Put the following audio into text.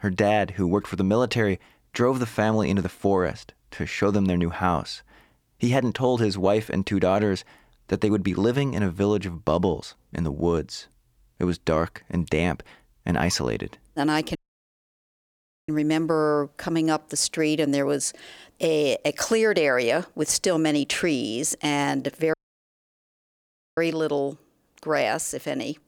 her dad, who worked for the military, drove the family into the forest. To show them their new house. He hadn't told his wife and two daughters that they would be living in a village of bubbles in the woods. It was dark and damp and isolated. And I can remember coming up the street, and there was a, a cleared area with still many trees and very little grass, if any.